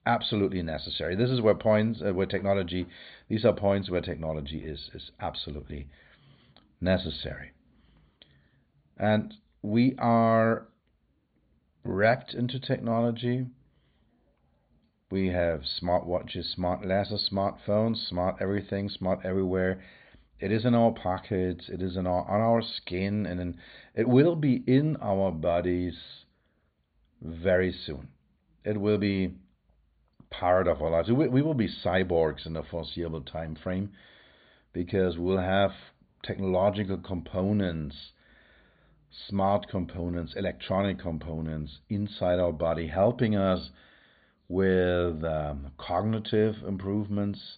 absolutely necessary. This is where points uh, where technology, these are points where technology is, is absolutely necessary. And we are wrapped into technology. We have smart watches, smart glasses, smartphones, smart everything, smart everywhere. It is in our pockets, it is in our, on our skin, and then it will be in our bodies very soon. It will be part of our lives. We, we will be cyborgs in a foreseeable time frame because we'll have technological components, smart components, electronic components inside our body helping us with um, cognitive improvements,